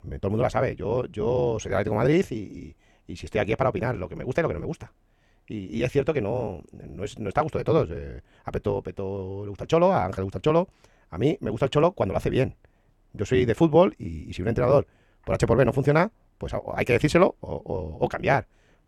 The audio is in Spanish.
me, todo el mundo la sabe. Yo, yo soy del Atlético de Atlético Madrid y, y, y si estoy aquí es para opinar lo que me gusta y lo que no me gusta. Y, y es cierto que no no, es, no está a gusto de todos. Eh, a Peto, Peto le gusta el cholo, a Ángel le gusta el cholo. A mí me gusta el cholo cuando lo hace bien. Yo soy de fútbol y, y si un entrenador por H por B no funciona, pues hay que decírselo o, o, o cambiar.